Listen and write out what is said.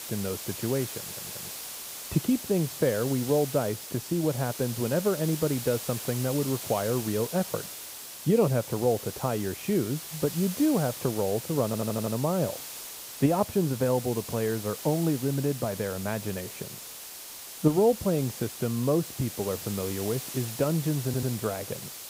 in those situations. To keep things fair, we roll dice to see what happens whenever anybody does something that would require real effort. You don't have to roll to tie your shoes, but you do have to roll to run a mile. The options available to players are only limited by their imaginations. The role-playing system most people are familiar with is Dungeons and Dragons.